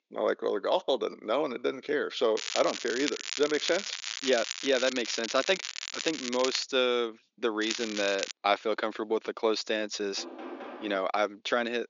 Not like, well, the golf doesn't know and it doesn't care. So I don't care either. Does that make sense? Yeah. Yeah, that makes sense. I think I think most of the reason that I feel comfortable with the close stance is, you know, I'm trying to hit